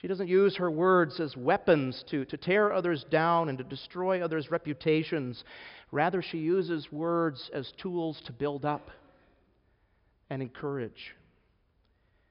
doesn't use her words as weapons to, to tear others down and to destroy others' reputations. Rather, she uses words as tools to build up and encourage.